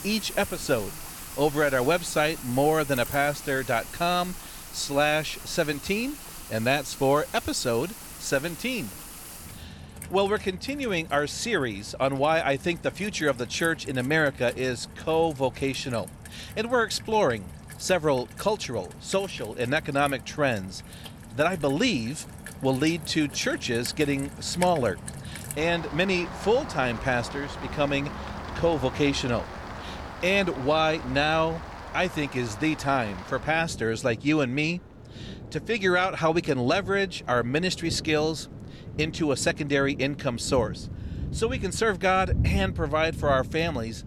each episode over at our website, morethanapastor.com slash 17. And that's for episode 17. Well, we're continuing our series on why I think the future of the church in America is co-vocational. And we're exploring several cultural, social, and economic trends that I believe Will lead to churches getting smaller and many full time pastors becoming co vocational. And why now I think is the time for pastors like you and me to figure out how we can leverage our ministry skills into a secondary income source so we can serve God and provide for our families